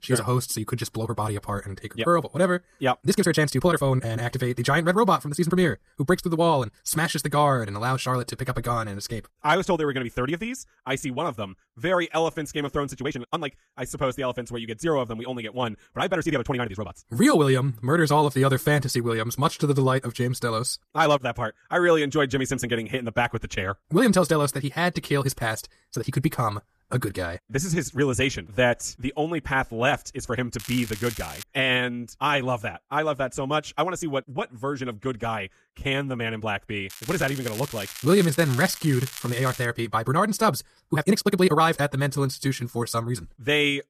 She sure. is a host, so you could just blow her body apart and take her pearl, yep. but whatever. Yeah. This gives her a chance to pull out her phone and activate the giant red robot from the season premiere, who breaks through the wall and smashes the guard and allows Charlotte to pick up a gun and escape. I was told there were going to be 30 of these. I see one of them. Very Elephants Game of Thrones situation, unlike... I suppose the elephants where you get zero of them, we only get one. But I better see the other 29 of these robots. Real William murders all of the other fantasy Williams, much to the delight of James Delos. I loved that part. I really enjoyed Jimmy Simpson getting hit in the back with the chair. William tells Delos that he had to kill his past so that he could become a good guy. This is his realization that the only path left is for him to be the good guy. And I love that. I love that so much. I want to see what, what version of good guy can the man in black be? Like, what is that even gonna look like? William is then rescued from the AR therapy by Bernard and Stubbs, who have inexplicably arrived at the mental institution for some reason. They